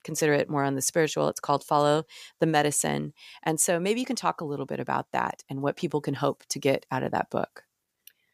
Consider it more on the spiritual. It's called Follow the Medicine. And so maybe you can talk a little bit about that and what people can hope to get out of that book.